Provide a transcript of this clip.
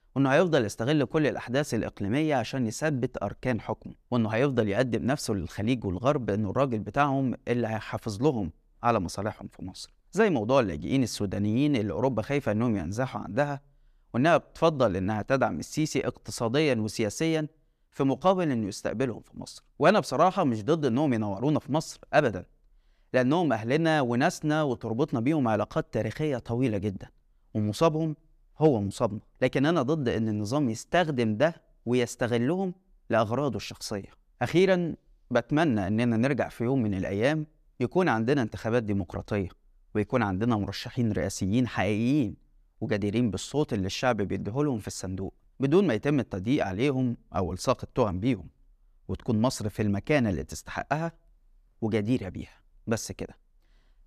وإنه هيفضل يستغل كل الأحداث الإقليمية عشان يثبت أركان حكمه، وإنه هيفضل يقدم نفسه للخليج والغرب إنه الراجل بتاعهم اللي هيحافظ لهم على مصالحهم في مصر، زي موضوع اللاجئين السودانيين اللي أوروبا خايفة إنهم ينزحوا عندها، وإنها بتفضل إنها تدعم السيسي اقتصاديا وسياسيا في مقابل ان يستقبلهم في مصر وانا بصراحة مش ضد انهم ينورونا في مصر ابدا لانهم اهلنا وناسنا وتربطنا بيهم علاقات تاريخية طويلة جدا ومصابهم هو مصابنا لكن انا ضد ان النظام يستخدم ده ويستغلهم لاغراضه الشخصية اخيرا بتمنى اننا نرجع في يوم من الايام يكون عندنا انتخابات ديمقراطية ويكون عندنا مرشحين رئاسيين حقيقيين وجديرين بالصوت اللي الشعب بيدهولهم في الصندوق بدون ما يتم التضييق عليهم او الصاق التهم بيهم وتكون مصر في المكانة اللي تستحقها وجديرة بيها بس كده